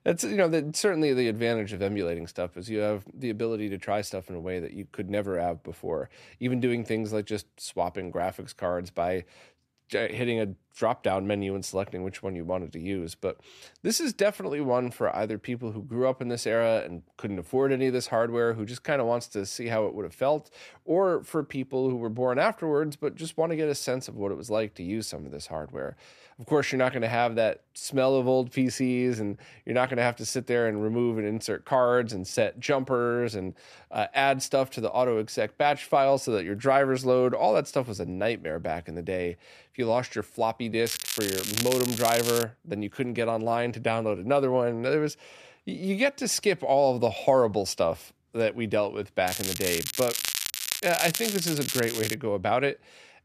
that's you know that certainly the advantage of emulating stuff is you have the ability to try stuff in a way that you could never have before even doing things like just swapping graphics cards by hitting a drop down menu and selecting which one you wanted to use but this is definitely one for either people who grew up in this era and couldn't afford any of this hardware who just kind of wants to see how it would have felt or for people who were born afterwards but just want to get a sense of what it was like to use some of this hardware of course you're not going to have that smell of old PCs and you're not going to have to sit there and remove and insert cards and set jumpers and uh, add stuff to the autoexec batch file so that your drivers load all that stuff was a nightmare back in the day if you lost your floppy disk for your modem driver, then you couldn't get online to download another one. In other you get to skip all of the horrible stuff that we dealt with back in the day. But I think this is a great way to go about it.